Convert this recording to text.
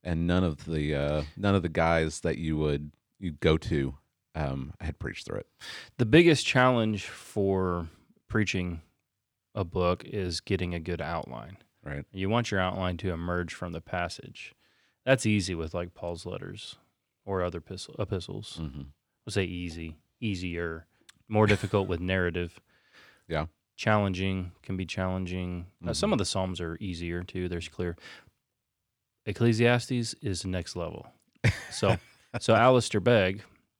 and none of the uh, none of the guys that you would you go to um, had preached through it. The biggest challenge for preaching a book is getting a good outline. Right, you want your outline to emerge from the passage. That's easy with like Paul's letters or other epistles. would mm-hmm. say easy, easier, more difficult with narrative. Yeah. Challenging can be challenging. Mm-hmm. Now, some of the psalms are easier too. There's clear. Ecclesiastes is next level. So, so Alister Beg,